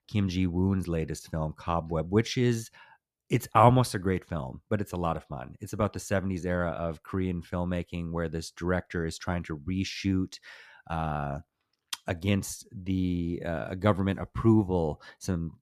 Kim Ji-woon's latest film, Cobweb, which is, it's almost a great film, but it's a lot of fun. It's about the 70s era of Korean filmmaking where this director is trying to reshoot uh, against the uh, government approval some